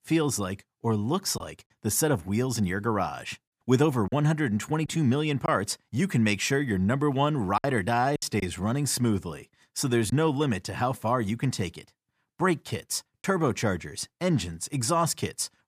feels like, or looks like the set of wheels in your garage. With over 122 million parts, you can make sure your number one ride or die stays running smoothly, so there's no limit to how far you can take it. Brake kits, turbochargers, engines, exhaust kits,